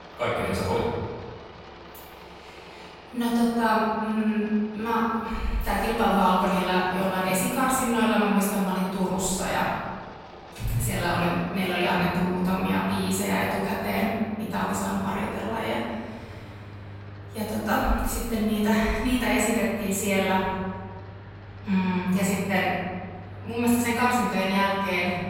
kaikkinensa oli? No, tota, tämä kilpailu alkoi niillä jollain esikarsinnoilla. Mä muistan, mä olin Turussa ja siellä meillä oli annettu muutamia piisejä etukäteen, mitä oli saanut harjoitella ja, ja tota, sitten niitä, niitä, esitettiin siellä. ja sitten mun mielestä sen karsintojen jälkeen